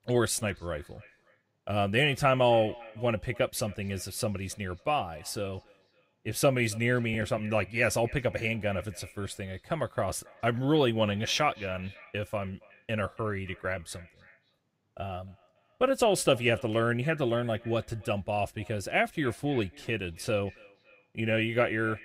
or a sniper rifle. Um, the only time I'll want to pick up something is if somebody's nearby. So, if somebody's near me or something, like yes, I'll pick up a handgun if it's the first thing I come across. I'm really wanting a shotgun if I'm in a hurry to grab something. Um, but it's all stuff you have to learn. You have to learn like what to dump off because after you're fully kitted, so you know you got your